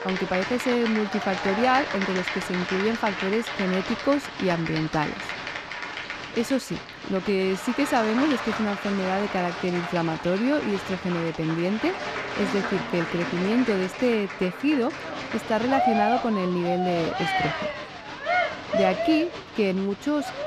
aunque parece ser multifactorial entre los que se incluyen factores genéticos y ambientales. Eso sí. Lo que sí que sabemos es que es una enfermedad de carácter inflamatorio y estrógeno dependiente, es decir, que el crecimiento de este tejido está relacionado con el nivel de estrógenos. De aquí que en muchos